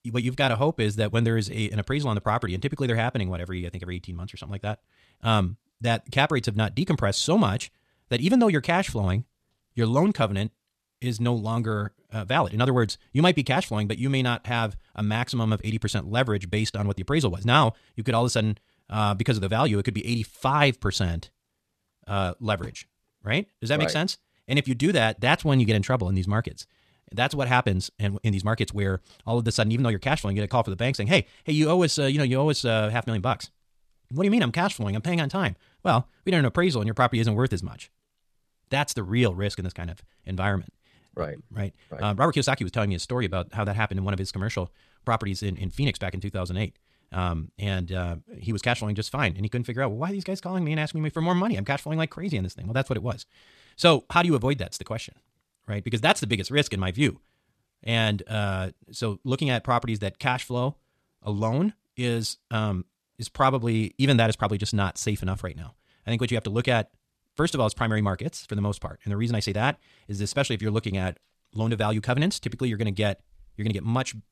what you've got to hope is that when there is a an appraisal on the property, and typically they're happening what every I think every eighteen months or something like that, um, that cap rates have not decompressed so much that even though you're cash flowing, your loan covenant is no longer uh, valid. In other words, you might be cash flowing, but you may not have a maximum of eighty percent leverage based on what the appraisal was now you could all of a sudden uh, because of the value it could be 85% uh, leverage right does that right. make sense and if you do that that's when you get in trouble in these markets that's what happens and in, in these markets where all of a sudden even though you're cash flowing you get a call for the bank saying hey hey you owe us, uh, you know you owe us uh, half a million bucks what do you mean i'm cash flowing i'm paying on time well we'd an appraisal and your property isn't worth as much that's the real risk in this kind of environment right right, right. Uh, robert kiyosaki was telling me a story about how that happened in one of his commercial properties in, in phoenix back in 2008 um, and uh, he was cash flowing just fine and he couldn't figure out well, why are these guys calling me and asking me for more money i'm cash flowing like crazy in this thing well that's what it was so how do you avoid that's the question right because that's the biggest risk in my view and uh, so looking at properties that cash flow alone is um, is probably even that is probably just not safe enough right now i think what you have to look at first of all is primary markets for the most part and the reason i say that is especially if you're looking at loan to value covenants typically you're going to get you're going to get much